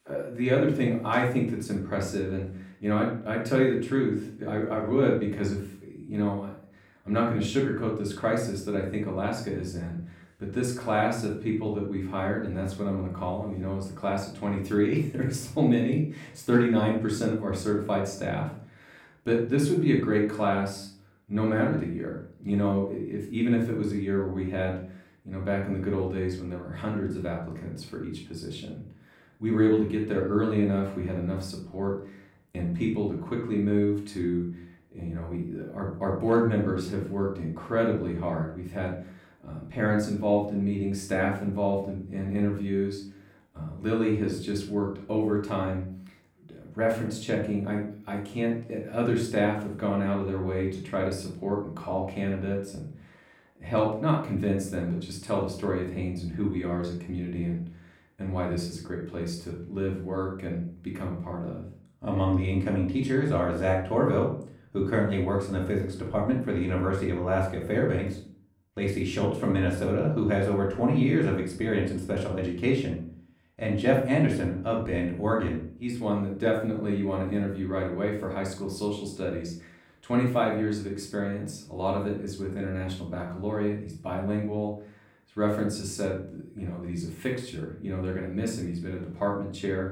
uh, the other thing I think that's impressive, and, you know, I'd I tell you the truth, I, I would, because if, you know... I, I'm not going to sugarcoat this crisis that I think Alaska is in, but this class of people that we've hired—and that's what I'm going to call them—you know—is the class of 23. There's so many. It's 39 percent of our certified staff, but this would be a great class no matter the year. You know, if even if it was a year where we had, you know, back in the good old days when there were hundreds of applicants for each position, we were able to get there early enough. We had enough support and people to quickly move to. You know, we, our, our board members have worked incredibly hard. We've had uh, parents involved in meetings, staff involved in, in interviews. Uh, Lily has just worked overtime, reference checking. I, I can't and other staff have gone out of their way to try to support and call candidates and help not convince them, but just tell the story of Haynes and who we are as a community and and why this is a great place to live, work, and become a part of. Among the incoming teachers are Zach Torville. Who currently works in the physics department for the University of Alaska Fairbanks, Lacey Schultz from Minnesota, who has over twenty years of experience in special education, and Jeff Anderson of Bend, Oregon. He's one that definitely you want to interview right away for high school social studies. Twenty-five years of experience. A lot of it is with international baccalaureate. He's bilingual. His references said, you know, that he's a fixture. You know, they're gonna miss him. He's been a department chair.